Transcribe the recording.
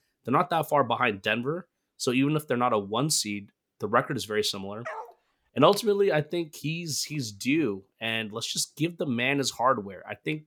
not that far behind Denver. So even if they're not a one seed, the record is very similar. And ultimately, I think he's he's due. And let's just give the man his hardware. I think